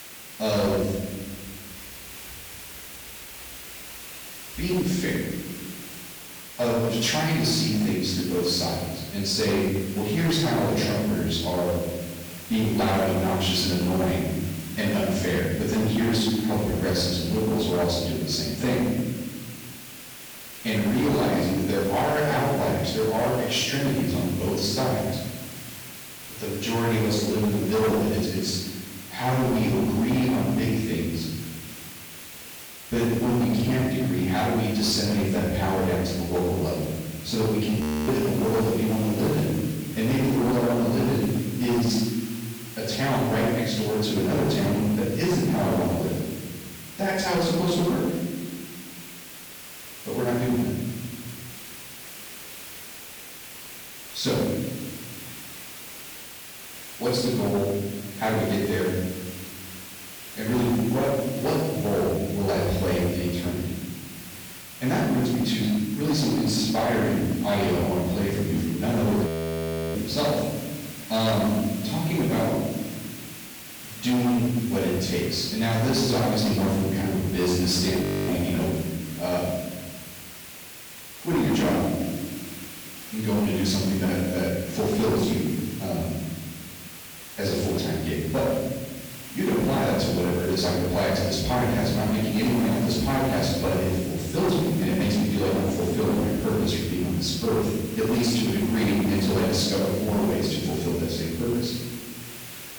of being fair of of trying to see things through both sides and say well here's how the trumpers are being loud and obnoxious and annoying and unfair but then here's how the progressives and liberals are also doing the same thing and realizing that there are outliers, there are extremities on both sides. But the majority of us live in the middle, and it's it's how do we agree on big things? But when we can't agree, how do we disseminate that power down to the local level so that we can live in a world that we want to live in? And maybe the world I want to live in is a town right next door to another town that isn't how I want to live. That's how it's supposed to work but we're not doing that so what's the goal how do we get there and really what role will i play in eternity and that brings me to really some inspiring audio i want to play from you from none other than himself um talking about doing what it takes and now this is obviously more from kind of a business standpoint you know um Quitting your job and going to do something that that fulfills you um, as a full time gig, but you can apply that to whatever it is. I can apply it to this podcast. I'm not making any money off this podcast, but it fulfills me and it makes me feel like I'm fulfilling my purpose for being on this earth, at least to a degree. Until I discover more ways to fulfill that same purpose.